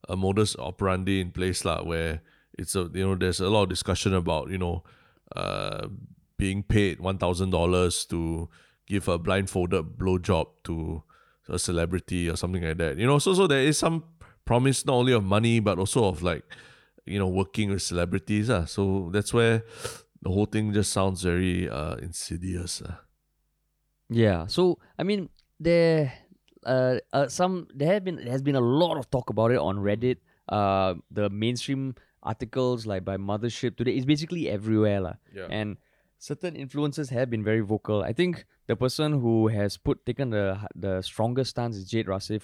a modus operandi in place like where it's a you know there's a lot of discussion about you know uh being paid one thousand dollars to give a blindfolded blow job to a celebrity or something like that. You know so so there is some promise not only of money but also of like you know working with celebrities. Ah. So that's where the whole thing just sounds very uh insidious. Ah. Yeah. So I mean the. Uh, uh, some there have been there has been a lot of talk about it on Reddit. Uh, the mainstream articles like by Mothership Today is basically everywhere, yeah. And certain influences have been very vocal. I think the person who has put taken the, the strongest stance is Jade Rasif,